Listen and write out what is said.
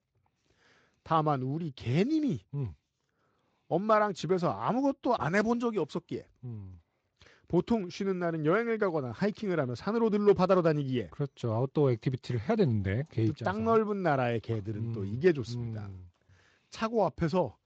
다만 우리 개님이 음. 엄마랑 집에서 아무것도 안 해본 적이 없었기에 음. 보통 쉬는 날은 여행을 가거나 하이킹을 하며 산으로 들로 바다로 다니기에 그렇죠 아웃도어 액티비티를 해야 되는데 딱그 넓은 나라의 개들은 음, 또 이게 좋습니다 음. 차고 앞에서